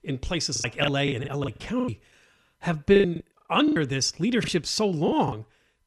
in places like LA and LA County have been. Under this leadership, so long